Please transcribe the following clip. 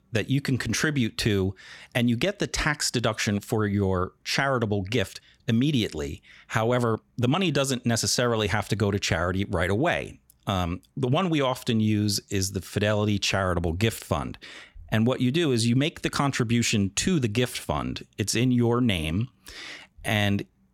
that you can contribute to and you get the tax deduction for your charitable gift immediately however the money doesn't necessarily have to go to charity right away um, the one we often use is the fidelity charitable gift fund and what you do is you make the contribution to the gift fund it's in your name and